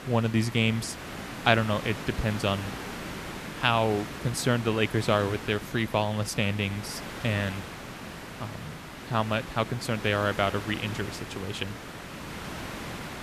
one of these games i don't know it depends on how concerned the lakers are with their free fall in the standings and um, how much how concerned they are about a re-injury situation